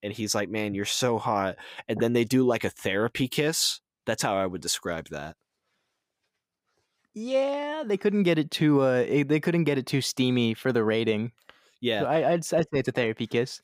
and he's like, "Man, you're so hot," and then they do like a therapy kiss. That's how I would describe that. Yeah, they couldn't get it too. Uh, they couldn't get it too steamy for the rating. Yeah, so I, I'd, I'd say it's a therapy kiss.